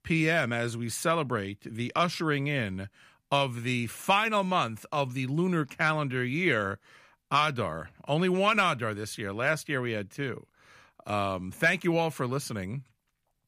p.m. as we celebrate the ushering in of the final month of the lunar calendar year. Adar. Only one Adar this year. Last year we had two. Um, thank you all for listening.